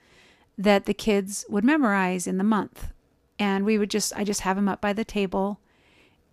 that the kids would memorize in the month and we would just i just have them up by the table